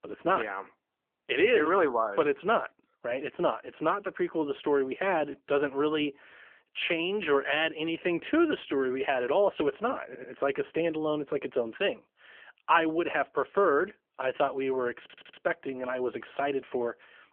but it's not. Yeah. It is. It really was. But it's not. Right. It's not. It's not the prequel of the story we had. It doesn't really. Change or add anything to the story we had at all. So it's not, it's like a standalone. It's like its own thing. I would have preferred. I thought we were expecting and I was excited for